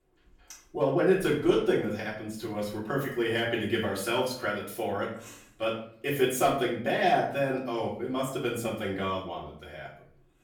Well, when it's a good thing that happens to us, we're perfectly happy to give ourselves credit for it. But if it's something bad, then oh, it must have been something God wanted to happen.